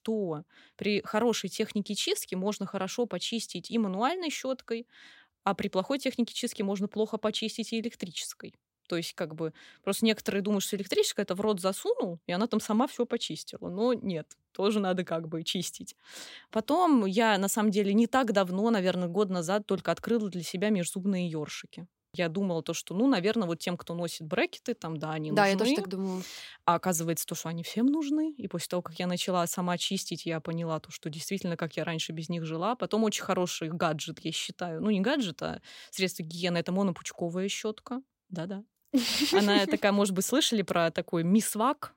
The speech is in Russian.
при хорошей технике чистки можно хорошо почистить и мануальной щеткой, а при плохой технике чистки можно плохо почистить и электрической. То есть как бы просто некоторые думают, что электричка это в рот засунул, и она там сама все почистила. Но нет, тоже надо как бы чистить. Потом я, на самом деле, не так давно, наверное, год назад только открыла для себя межзубные ёршики. Я думала то, что, ну, наверное, вот тем, кто носит брекеты, там, да, они да, нужны. Да, я тоже так думала. А оказывается то, что они всем нужны. И после того, как я начала сама чистить, я поняла то, что действительно, как я раньше без них жила. Потом очень хороший гаджет, я считаю. Ну, не гаджет, а средство гигиены. Это монопучковая щетка. Да-да, она такая, может быть, слышали про такой мисвак.